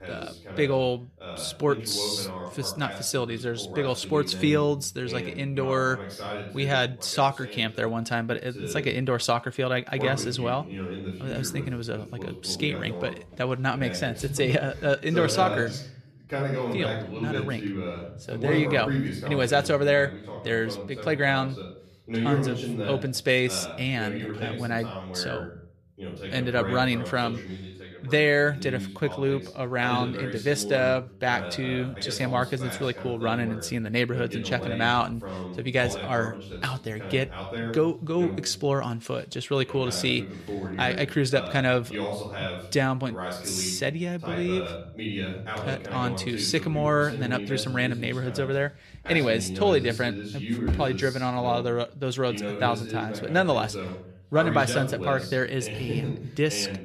big old sports not facilities there's big old sports fields there's like an indoor we had soccer camp there one time but it's like an indoor soccer field i, I guess as well i was thinking it was a, like a skate rink but that would not make sense it's a, a indoor soccer field not a rink so there you go anyways that's over there there's big playground tons of open space and uh, when i so ended up running from there did a quick loop around into vista back to to san marcos and it's really cool running and seeing the neighborhoods and checking them out and so if you guys are out there get go go explore on foot just really cool to see i, I cruised up kind of down point SETI i believe cut onto sycamore and then up through some random neighborhoods over there. Anyways, totally different. I've f- probably driven on a lot of the ro- those roads a thousand times. But nonetheless, running by Sunset Park, there is a disc